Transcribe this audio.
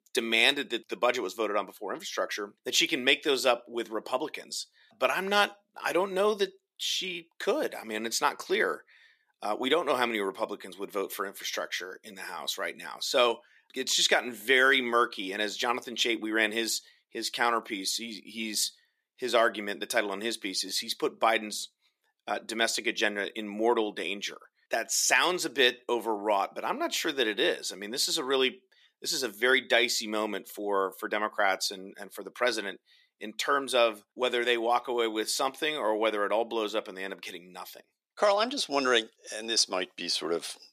demanded that the budget was voted on before infrastructure that she can make those up with Republicans but I'm not I don't know that she could. I mean, it's not clear. Uh, we don't know how many Republicans would vote for infrastructure in the House right now. So it's just gotten very murky. And as Jonathan Chait, we ran his his counterpiece. He's, he's his argument. The title on his piece is "He's put Biden's uh, domestic agenda in mortal danger." That sounds a bit overwrought, but I'm not sure that it is. I mean, this is a really this is a very dicey moment for for Democrats and and for the President. In terms of whether they walk away with something or whether it all blows up and they end up getting nothing, Carl, I'm just wondering. And this might be sort of